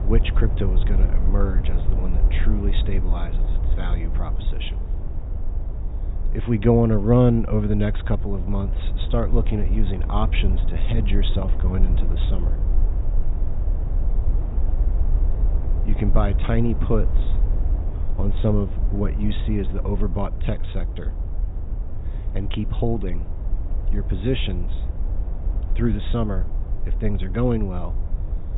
which crypto is going to emerge as the one that truly stabilizes its value proposition. If we go on a run over the next couple of months, start looking at using options to hedge yourself going into the summer. You can buy tiny puts on some of what you see as the overbought tech sector and keep holding your positions through the summer if things are going well,